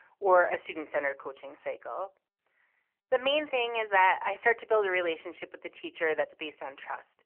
or a student centered coaching cycle. The main thing is that I start to build a relationship with the teacher that's based on trust.